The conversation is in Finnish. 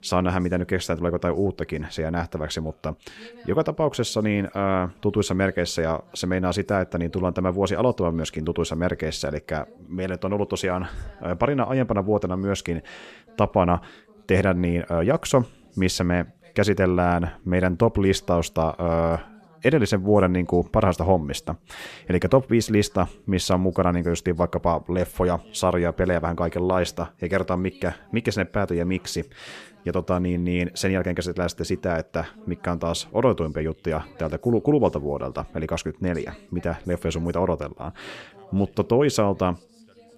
Saan nähdä, mitä nyt kestää, tuleeko jotain uuttakin siellä nähtäväksi, mutta joka tapauksessa niin ä, tutuissa merkeissä, ja se meinaa sitä, että niin tullaan tämä vuosi aloittamaan myöskin tutuissa merkeissä. Eli meillä on ollut tosiaan parina aiempana vuotena myöskin tapana tehdä niin ä, jakso, missä me käsitellään meidän top-listausta ä, edellisen vuoden niin parhaista hommista. Eli top 5-lista, missä on mukana niin kuin just, vaikkapa leffoja, sarjoja, pelejä, vähän kaikenlaista, ja kerrotaan, mikä, mikä sinne päätyi ja miksi ja tota, niin, niin, sen jälkeen käsitellään sitten sitä, että mikä on taas odotuimpia juttuja täältä kuluvalta vuodelta, eli 2024, mitä leffejä sun muita odotellaan. Mutta toisaalta